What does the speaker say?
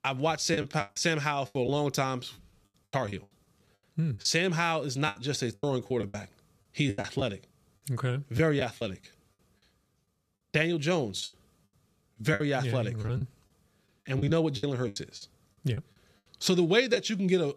I've watched Sam pa- Sam Howe for a long time Tar Heel. Hmm. Sam Howe is not just a throwing quarterback. He's athletic. Okay. Very athletic. Daniel Jones, very athletic. Yeah, he can run. And we know what Jalen Hurts is. Yep. Yeah. So the way that you can get a,